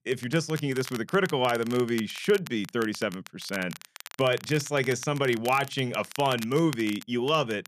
if you're just looking at this with a critical eye, the movie should be 37%. But just like as somebody watching a fun movie, you love it.